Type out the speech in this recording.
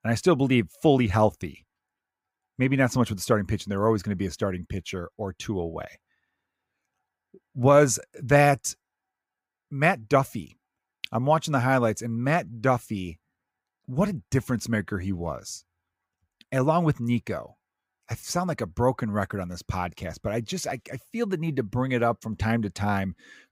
and I still believe fully healthy, maybe not so much with the starting pitch, and they're always going to be a starting pitcher or two away, was that Matt Duffy. I'm watching the highlights and Matt Duffy, what a difference maker he was. Along with Nico, I sound like a broken record on this podcast, but I just I I feel the need to bring it up from time to time